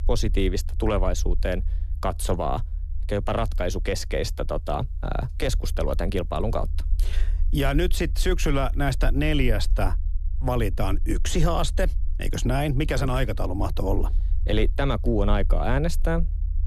positiivista tulevaisuuteen katsovaa, ehkä jopa ratkaisukeskeistä tota, keskustelua tämän kilpailun kautta. Ja nyt sitten syksyllä näistä neljästä valitaan yksi haaste, Eikös näin? Mikä sen aikataulu mahtoi olla? Eli tämä kuu on aikaa äänestää,